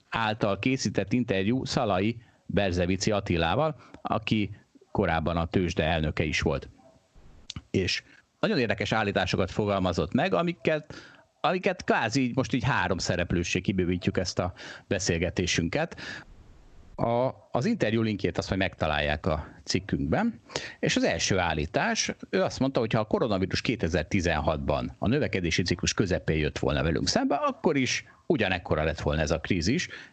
által készített interjú Szalai Berzevici Attilával, aki korábban a tőzsde elnöke is volt. És nagyon érdekes állításokat fogalmazott meg, amiket, amiket kvázi így most így három szereplősség, kibővítjük ezt a beszélgetésünket. A, az interjú linkjét azt majd megtalálják a cikkünkben, és az első állítás, ő azt mondta, hogy ha a koronavírus 2016-ban a növekedési ciklus közepén jött volna velünk szembe, akkor is ugyanekkora lett volna ez a krízis,